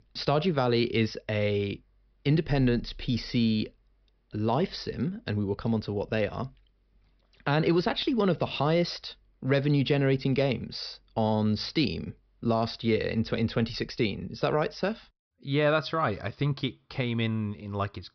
Stardew Valley is a independent PC life sim, and we will come on to what they are. And it was actually one of the highest revenue generating games on Steam. Last year in in twenty sixteen is that right, Seth? Yeah, that's right. I think it came in in like its